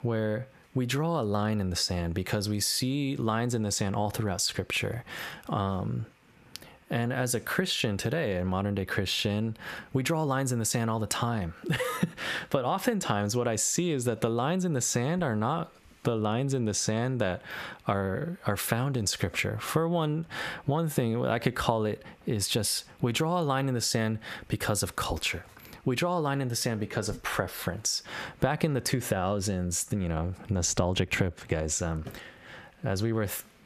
where we draw a line in the sand because we see lines in the sand all throughout Scripture. Um, and as a Christian today, a modern day Christian, we draw lines in the sand all the time. but oftentimes, what I see is that the lines in the sand are not the lines in the sand that are are found in Scripture. For one one thing, I could call it is just we draw a line in the sand because of culture. We draw a line in the sand because of preference. Back in the two thousands, you know, nostalgic trip, guys. Um, as we were th-